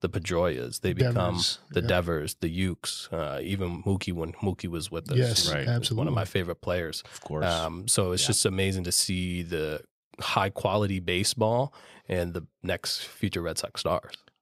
the pajoyas, They Devers. become the yeah. Devers, the Ukes, uh, Even Mookie when Mookie was with us. Yes, right. absolutely. One of my favorite players. Of course. Um, so it's yeah. just amazing to see the. High quality baseball and the next future Red Sox stars. And try